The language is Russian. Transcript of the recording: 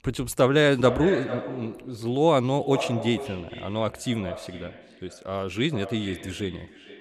противопоставляя добру, зло, оно очень деятельное, оно активное всегда. То есть, а жизнь — это и есть движение,